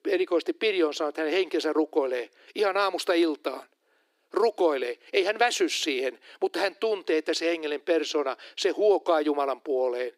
erikoisesti Pirjon sanoo, että hän henkensä rukoilee. Ihan aamusta iltaan rukoilee. Ei hän väsy siihen, mutta hän tuntee, että se hengellin persona, se huokaa Jumalan puoleen.